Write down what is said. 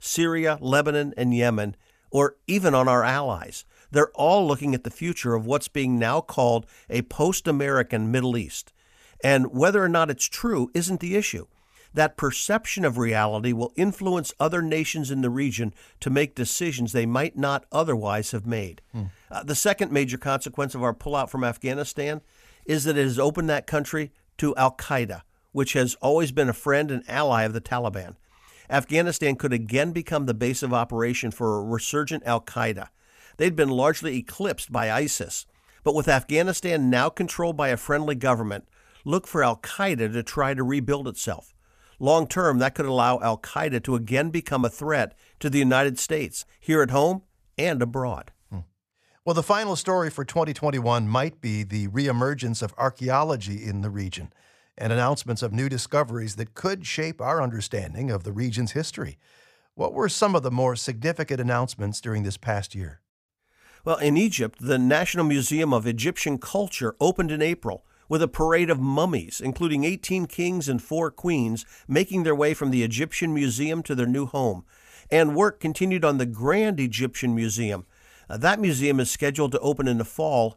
Syria, Lebanon, and Yemen, or even on our allies. They're all looking at the future of what's being now called a post American Middle East. And whether or not it's true isn't the issue. That perception of reality will influence other nations in the region to make decisions they might not otherwise have made. Hmm. Uh, the second major consequence of our pullout from Afghanistan is that it has opened that country to Al Qaeda. Which has always been a friend and ally of the Taliban. Afghanistan could again become the base of operation for a resurgent Al Qaeda. They'd been largely eclipsed by ISIS. But with Afghanistan now controlled by a friendly government, look for Al Qaeda to try to rebuild itself. Long term, that could allow Al Qaeda to again become a threat to the United States, here at home and abroad. Well, the final story for 2021 might be the reemergence of archaeology in the region. And announcements of new discoveries that could shape our understanding of the region's history. What were some of the more significant announcements during this past year? Well, in Egypt, the National Museum of Egyptian Culture opened in April with a parade of mummies, including 18 kings and four queens, making their way from the Egyptian Museum to their new home. And work continued on the Grand Egyptian Museum. Uh, that museum is scheduled to open in the fall